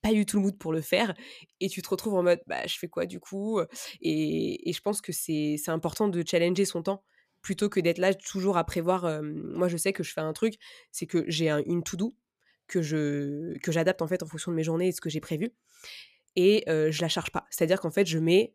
pas eu tout le mood pour le faire. Et tu te retrouves en mode, bah, je fais quoi du coup Et et je pense que c'est important de challenger son temps plutôt que d'être là toujours à prévoir. euh, Moi, je sais que je fais un truc, c'est que j'ai une to-do. Que, je, que j'adapte en fait en fonction de mes journées et de ce que j'ai prévu et euh, je la charge pas c'est-à-dire qu'en fait je mets